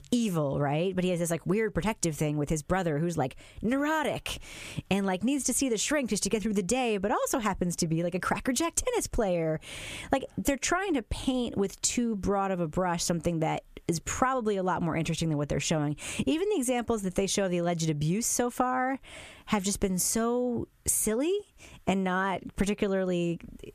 evil, right? But he has this like weird protective thing with his brother who's like neurotic and like needs to see the shrink just to get through the day, but also happens to be like a crackerjack tennis player. Like they're trying to paint with too broad of a brush something that is probably a lot more interesting than what they're showing. Even the examples that they show of the alleged abuse so far have just been so silly and not particularly